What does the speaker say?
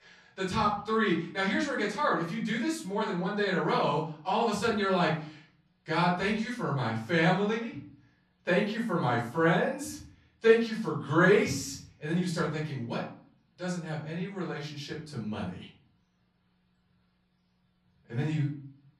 the top three. Now here's where it gets hard. If you do this more than one day in a row, all of a sudden you're like, God, thank you for my family. Thank you for my friends. Thank you for grace. And then you just start thinking, what doesn't have any relationship to money? And then you,